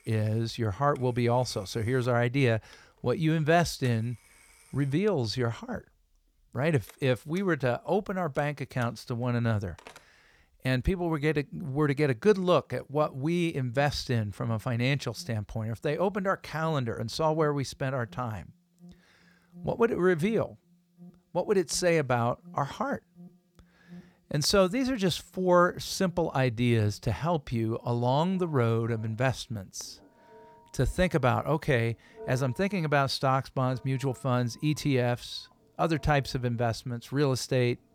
is, your heart will be also. So here's our idea. what you invest in reveals your heart. right? If, if we were to open our bank accounts to one another and people were get a, were to get a good look at what we invest in from a financial standpoint. Or if they opened our calendar and saw where we spent our time, what would it reveal? what would it say about our heart and so these are just four simple ideas to help you along the road of investments to think about okay as i'm thinking about stocks bonds mutual funds etfs other types of investments real estate